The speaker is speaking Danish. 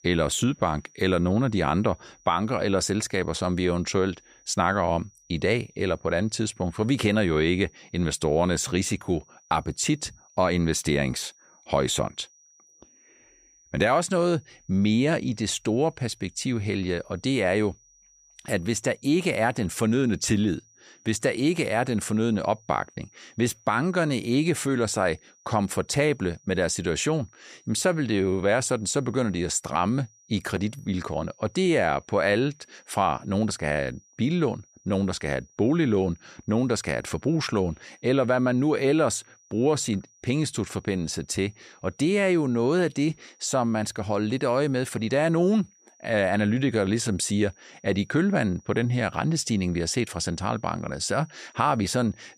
eller Sydbank eller nogle af de andre banker eller selskaber, som vi eventuelt snakker om i dag eller på et andet tidspunkt, for vi kender jo ikke investorernes risiko, appetit og investeringshorisont. Men der er også noget mere i det store perspektiv, Helge, og det er jo, at hvis der ikke er den fornødende tillid hvis der ikke er den fornødende opbakning, hvis bankerne ikke føler sig komfortable med deres situation, jamen så vil det jo være sådan, så begynder de at stramme i kreditvilkårene. Og det er på alt fra nogen, der skal have et billån, nogen, der skal have et boliglån, nogen, der skal have et forbrugslån, eller hvad man nu ellers bruger sin pengestudforbindelse til. Og det er jo noget af det, som man skal holde lidt øje med, fordi der er nogen, analytikere ligesom siger, at i kølvandet på den her rentestigning, vi har set fra centralbankerne, så har vi sådan